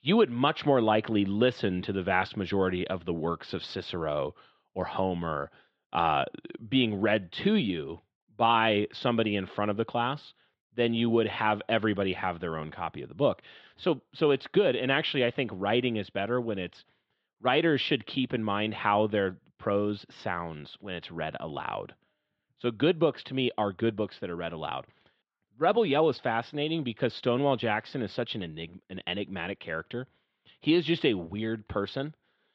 you would much more likely listen to the vast majority of the works of Cicero or Homer uh, being read to you by somebody in front of the class than you would have everybody have their own copy of the book. So, so it's good. And actually, I think writing is better when it's writers should keep in mind how their prose sounds when it's read aloud. So, good books to me are good books that are read aloud. Rebel Yell is fascinating because Stonewall Jackson is such an, enigm- an enigmatic character. He is just a weird person,